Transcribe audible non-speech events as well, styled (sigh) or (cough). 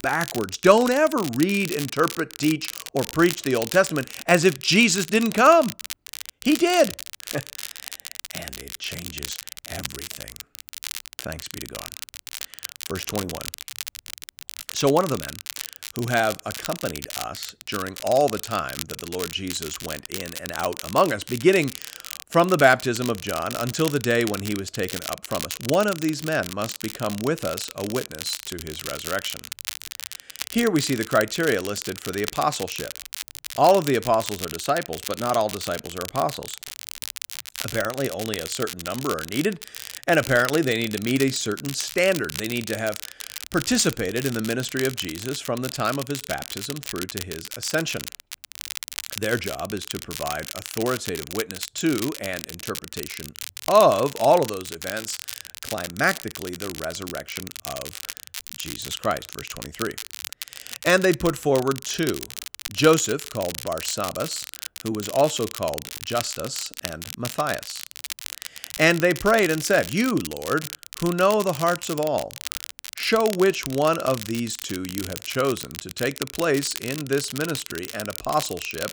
backwards. Don't ever read, interpret, teach, or preach the Old Testament as if Jesus didn't come. He did. (laughs) and it changes everything. Thanks be to God. Verse 21 So one of the men who have accompanied us during all the time that the Lord Jesus went in and out among us, beginning from the baptism of John until the day when he was taken up from us, one of these men must become with us a witness to his resurrection. Here we see the criteria listed for the apostleship. All of the apostles are disciples, but not all disciples are apostles. Apparently, only a certain number are needed, and apparently, they need to meet a certain standard. They need to have participated in the ministry of Jesus from the time of his baptism through to his ascension. Their job is to provide authoritative witness to and interpretation of all of those events, climactically, the resurrection of Jesus Christ. Verse 23. And they put forward two Joseph, called Barsabbas, who was also called Justus, and Matthias. And they prayed and said, You, Lord, who know the hearts of all, Show which one of these two you have chosen to take the place in this ministry and apostleship